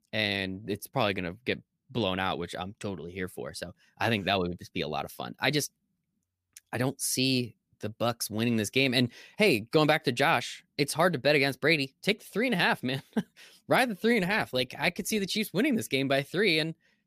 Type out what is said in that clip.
and it's probably going to get blown out, which I'm totally here for. So I think that would just be a lot of fun. I just I don't see. The Bucks winning this game. And hey, going back to Josh, it's hard to bet against Brady. Take the three and a half, man. Ride the three and a half. Like I could see the Chiefs winning this game by three. And